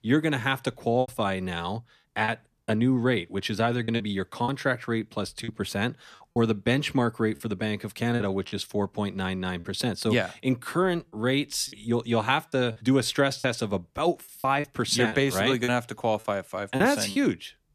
you're going to have to qualify now at a new rate, which is either going to be your contract rate plus 2% or the benchmark rate for the Bank of Canada, which is 4.99%. So yeah. in current rates, you'll you'll have to do a stress test of about 5%. percent basically right? going to have to qualify at 5 And that's huge.